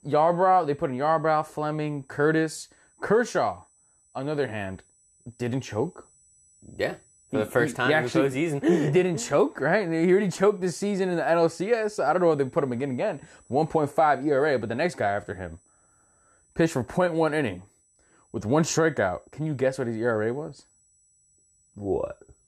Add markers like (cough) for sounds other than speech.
Yarbrough, they put in Yarbrough, Fleming, Curtis, Kershaw. On the other hand, didn't choke. Yeah, for the first he, time he actually. whole season, (gasps) he didn't choke, right? He already choked this season in the NLCS. I don't know if they put him again and again. One point five ERA, but the next guy after him pitched for point one inning with one strikeout. Can you guess what his ERA was? What?